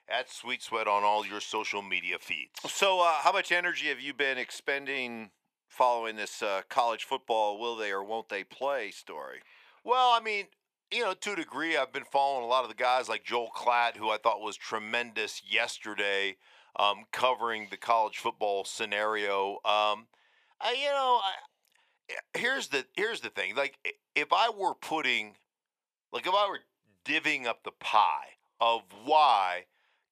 at Sweet Sweat on all your social media feeds. So uh, how much energy have you been expending following this uh, college football will-they-or-won't-they-play story? Well, I mean, you know, to a degree, I've been following a lot of the guys like Joel Clatt, who I thought was tremendous yesterday, um, covering the college football scenario. Um, I, you know, I... Here's the here's the thing. Like if I were putting like if I were divvying up the pie of why